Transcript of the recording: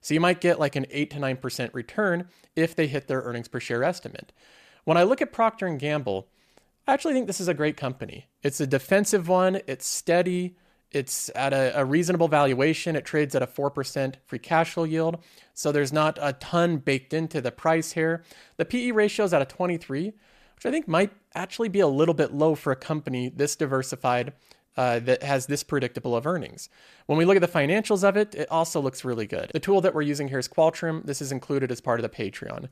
so you might get like an eight to nine percent return if they hit their earnings per share estimate. When I look at Procter and Gamble. I actually think this is a great company. It's a defensive one. It's steady. It's at a, a reasonable valuation. It trades at a 4% free cash flow yield. So there's not a ton baked into the price here. The PE ratio is at a 23, which I think might actually be a little bit low for a company this diversified. Uh, that has this predictable of earnings when we look at the financials of it it also looks really good the tool that we're using here is qualtrim this is included as part of the patreon